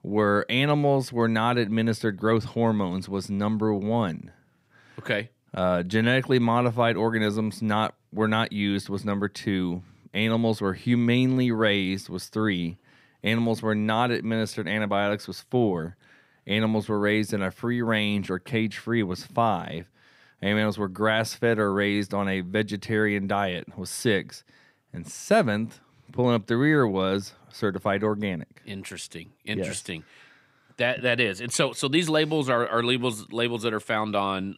were animals were not administered growth hormones was number one. Okay. Uh, genetically modified organisms not, were not used was number two. Animals were humanely raised was three. Animals were not administered antibiotics was four. Animals were raised in a free range or cage free was five. Animals were grass fed or raised on a vegetarian diet was six. And seventh, pulling up the rear was certified organic interesting interesting yes. That that is and so so these labels are, are labels labels that are found on